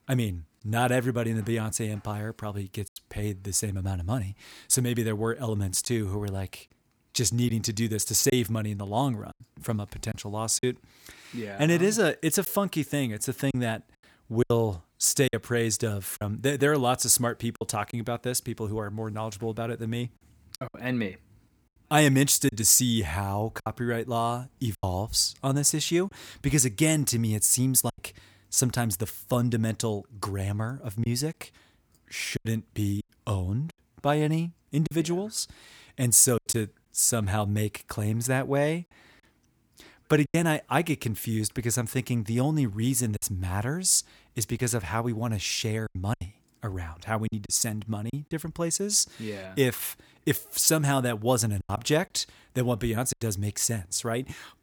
I mean, not everybody in the Beyonce Empire probably gets paid the same amount of money, so maybe there were elements too who were like, just needing to do this to save money in the long run from a potential lawsuit. Yeah, and it um, is a it's a funky thing. It's a thing that will stay appraised of. From th- there are lots of smart people talking about this. People who are more knowledgeable about it than me. Oh, and me. I am interested to see how copyright law evolves on this issue, because again, to me, it seems like. Sometimes the fundamental grammar of music shouldn't be owned by any individuals, yeah. and so to somehow make claims that way, but again, I, I get confused because I'm thinking the only reason this matters is because of how we want to share money around how we need to send money different places yeah if if somehow that wasn't an object, then what Beyonce does make sense, right?